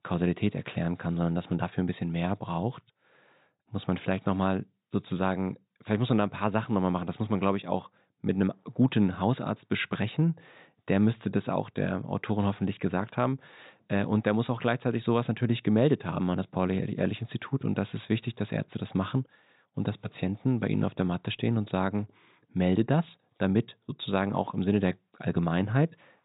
Kausalität erklären kann, sondern dass man dafür ein bisschen mehr braucht, muss man vielleicht noch mal sozusagen, vielleicht muss man da ein paar Sachen noch mal machen. Das muss man, glaube ich, auch mit einem guten Hausarzt besprechen, der müsste das auch der Autoren hoffentlich gesagt haben. Und der muss auch gleichzeitig sowas natürlich gemeldet haben an das Pauli-Ehrlich-Institut. Und das ist wichtig, dass Ärzte das machen und dass Patienten bei ihnen auf der Matte stehen und sagen: Melde das, damit sozusagen auch im Sinne der Allgemeinheit